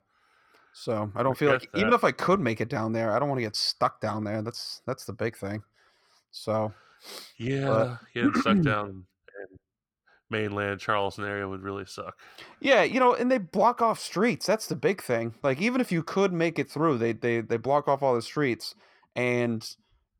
So I don't I feel like that. even if I could make it down there, I don't want to get stuck down there. That's that's the big thing. So Yeah. But. Yeah, I'm stuck down mainland charleston area would really suck yeah you know and they block off streets that's the big thing like even if you could make it through they they they block off all the streets and